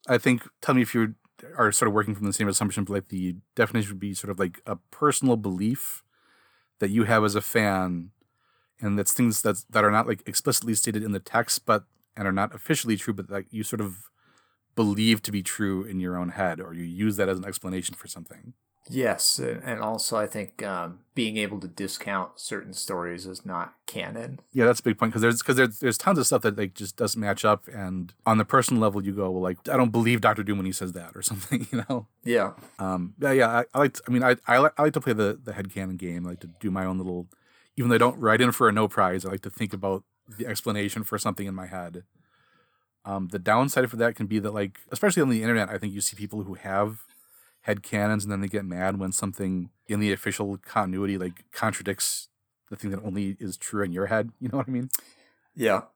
I think. Tell me if you are sort of working from the same assumption. But like the definition would be sort of like a personal belief that you have as a fan, and that's things that that are not like explicitly stated in the text, but and are not officially true, but like you sort of believe to be true in your own head, or you use that as an explanation for something. Yes, and also I think um, being able to discount certain stories is not canon. Yeah, that's a big point because there's, there's there's tons of stuff that like just doesn't match up. And on the personal level, you go, well, like I don't believe Doctor Doom when he says that or something, you know. Yeah. Um. Yeah. Yeah. I, I like. To, I mean, I I like, I like to play the the headcanon game. I like to do my own little, even though I don't write in for a no prize. I like to think about the explanation for something in my head. Um. The downside for that can be that like, especially on the internet, I think you see people who have head cannons and then they get mad when something in the official continuity like contradicts the thing that only is true in your head. You know what I mean? Yeah.